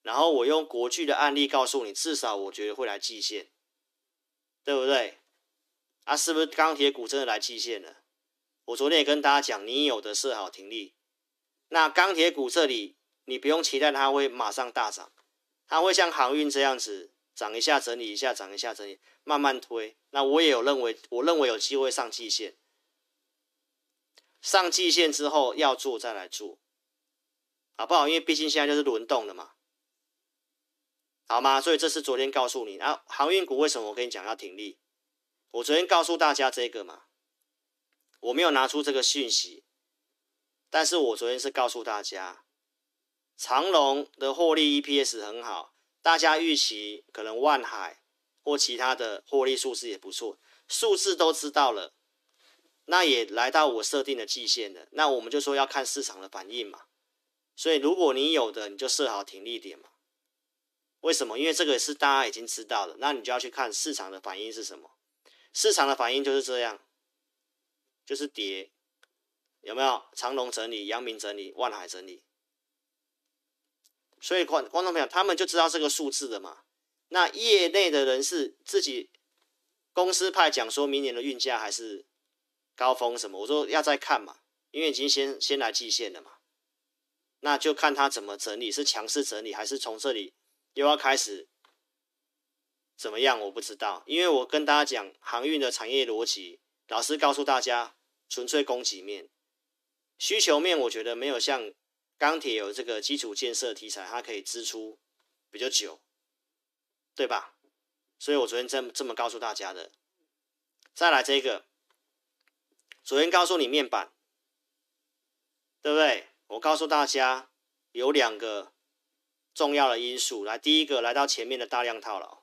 然后我用国剧的案例告诉你，至少我觉得会来季线，对不对？啊，是不是钢铁股真的来季线了？我昨天也跟大家讲，你有的设好停利。那钢铁股这里，你不用期待它会马上大涨，它会像航运这样子涨一下整理一下涨一下整理慢慢推。那我也有认为，我认为有机会上季线。上季线之后要做再来做。好不好？因为毕竟现在就是轮动的嘛，好吗？所以这是昨天告诉你啊，航运股为什么我跟你讲要挺立？我昨天告诉大家这个嘛，我没有拿出这个讯息，但是我昨天是告诉大家，长龙的获利 EPS 很好，大家预期可能万海或其他的获利数字也不错，数字都知道了，那也来到我设定的极限了，那我们就说要看市场的反应嘛。所以，如果你有的，你就设好停利点嘛。为什么？因为这个是大家已经知道了，那你就要去看市场的反应是什么。市场的反应就是这样，就是跌，有没有？长隆整理，阳明整理，万海整理。所以观观众朋友他们就知道这个数字了嘛。那业内的人士自己公司派讲说明年的运价还是高峰什么，我说要再看嘛，因为已经先先来季线了嘛。那就看它怎么整理，是强势整理还是从这里又要开始怎么样？我不知道，因为我跟大家讲航运的产业逻辑，老实告诉大家，纯粹供给面、需求面，我觉得没有像钢铁有这个基础建设题材，它可以支出比较久，对吧？所以我昨天这么这么告诉大家的。再来这个，昨天告诉你面板，对不对？我告诉大家有两个重要的因素。来，第一个来到前面的大量套牢